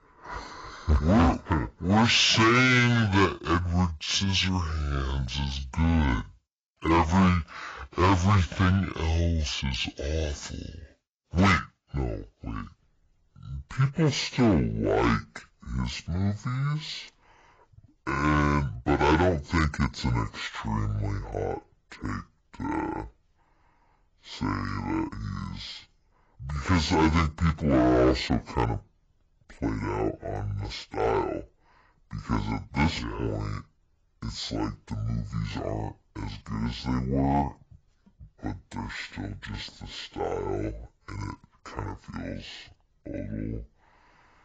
we're, we're saying that Edward Scissorhands is good. Every everything else is awful." Wait, no, wait. People still like his movies, and but I don't think it's an extremely hot take to say that he's because I think people are also kind of played out on the style because at this yeah. point it's like the movies aren't as good as they were. But there's still just the style, and it kind of feels a little